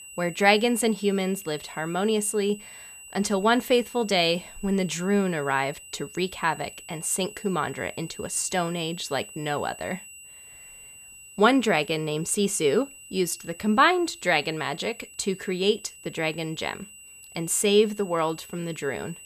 where dragons and humans lived harmoniously until one faithful day when the drune arrived to wreak havoc and sink kumandra into a stone age like no other one dragon named sisu used the combined dragon magic to create the dragon gem and save the world from the drune